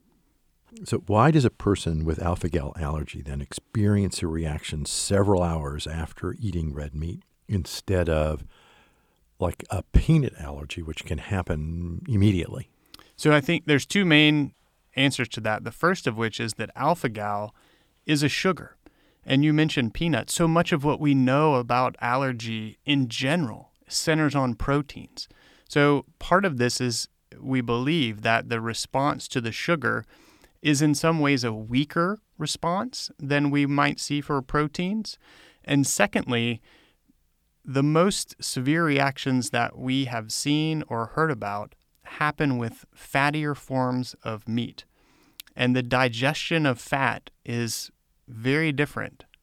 So, why does a person with alpha gal allergy then experience a reaction several hours after eating red meat instead of like a peanut allergy, which can happen immediately? So, I think there's two main answers to that. The first of which is that alpha gal is a sugar. And you mentioned peanuts. So much of what we know about allergy in general centers on proteins. So, part of this is we believe that the response to the sugar is in some ways a weaker response than we might see for proteins. And secondly, the most severe reactions that we have seen or heard about happen with fattier forms of meat. And the digestion of fat is very different